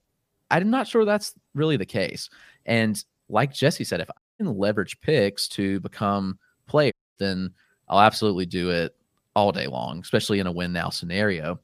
I'm not sure that's really the case. And like Jesse said, if can leverage picks to become players, then I'll absolutely do it all day long, especially in a win now scenario